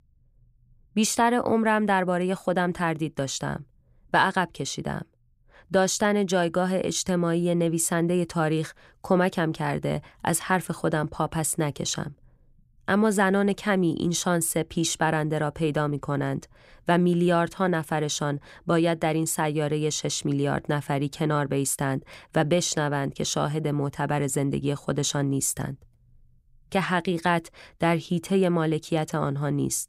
بیشتر عمرم درباره خودم تردید داشتم و عقب کشیدم. داشتن جایگاه اجتماعی نویسنده تاریخ کمکم کرده از حرف خودم پاپس نکشم. اما زنان کمی این شانس پیش برنده را پیدا می کنند و میلیاردها نفرشان باید در این سیاره شش میلیارد نفری کنار بیستند و بشنوند که شاهد معتبر زندگی خودشان نیستند. که حقیقت در هیته مالکیت آنها نیست